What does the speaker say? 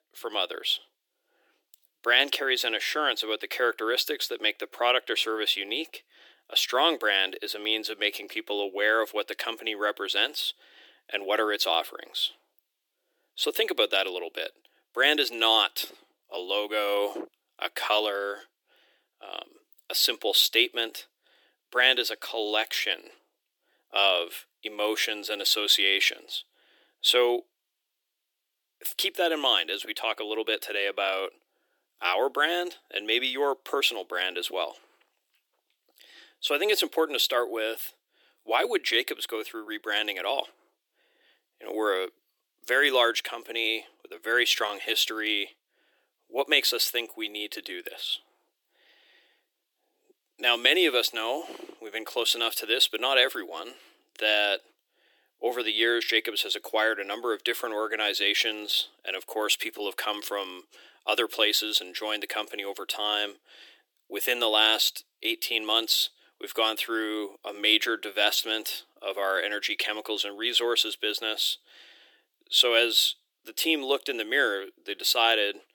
from others. Brand carries an assurance about the characteristics that make the product or service unique. A strong brand is a means of making people aware of what the company represents and what are its offerings. So think about that a little bit. Brand is not A logo, a color, um, a simple statement. Brand is a collection of emotions and associations. So keep that in mind as we talk a little bit today about our brand and maybe your personal brand as well. So I think it's important to start with why would Jacobs go through rebranding at all? You know, we're a very large company with a very strong history. What makes us think we need to do this? Now, many of us know, we've been close enough to this, but not everyone, that over the years, Jacobs has acquired a number of different organizations. And of course, people have come from other places and joined the company over time. Within the last 18 months, we've gone through a major divestment of our energy, chemicals, and resources business. So, as the team looked in the mirror, they decided,